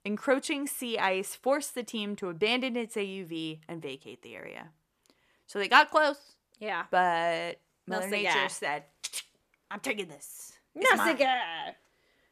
Encroaching sea ice forced the team to abandon its AUV and vacate the area. So they got close. Yeah. But messengers yeah. said i'm taking this messiah